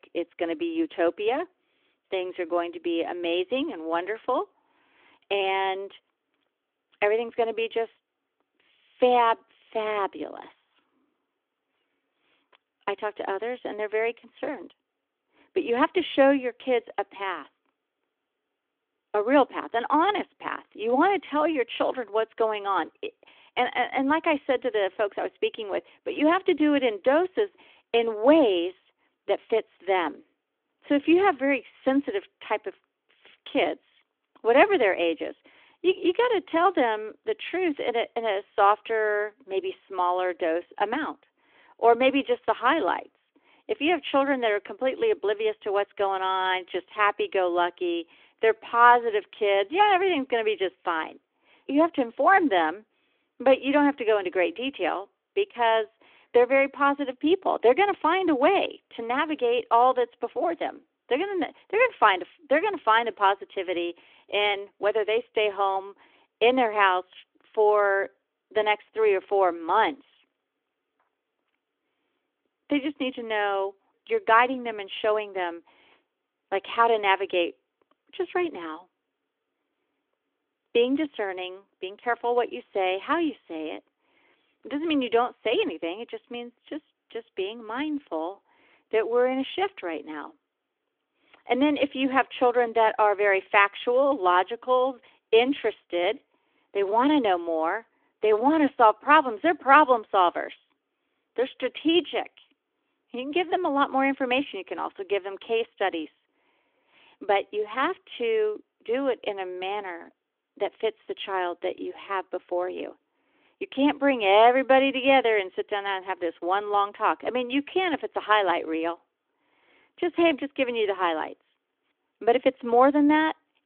it's going to be utopia things are going to be amazing and wonderful and everything's going to be just fab fabulous i talk to others and they're very concerned but you have to show your kids a path a real path an honest path you want to tell your children what's going on and, and like i said to the folks i was speaking with but you have to do it in doses in ways that fits them so if you have very sensitive type of kids whatever their ages you, you got to tell them the truth in a, in a softer maybe smaller dose amount or maybe just the highlights if you have children that are completely oblivious to what's going on, just happy go lucky, they're positive kids, yeah, everything's gonna be just fine. You have to inform them, but you don't have to go into great detail because they're very positive people. They're gonna find a way to navigate all that's before them. They're gonna, they're gonna find the positivity in whether they stay home in their house for the next three or four months. They just need to know you're guiding them and showing them, like, how to navigate just right now. Being discerning, being careful what you say, how you say it. It doesn't mean you don't say anything, it just means just just being mindful that we're in a shift right now. And then, if you have children that are very factual, logical, interested, they wanna know more, they wanna solve problems, they're problem solvers, they're strategic. You can give them a lot more information. You can also give them case studies. But you have to do it in a manner that fits the child that you have before you. You can't bring everybody together and sit down and have this one long talk. I mean, you can if it's a highlight reel. Just, hey, I'm just giving you the highlights. But if it's more than that,